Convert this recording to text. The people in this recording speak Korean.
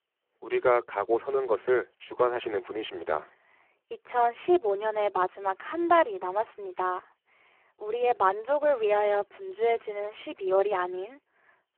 우리가 가고 서는 것을 주관하시는 분이십니다. 2015년의 마지막 한 달이 남았습니다. 우리의 만족을 위하여 분주해지는 12월이 아닌,